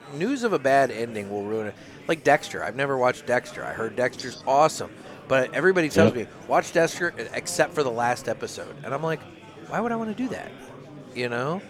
news of a bad ending will ruin it. Like Dexter. I've never watched Dexter. I heard Dexter's awesome, but everybody tells yep. me, "Watch Dexter except for the last episode." And I'm like, "Why would I want to do that?" You know?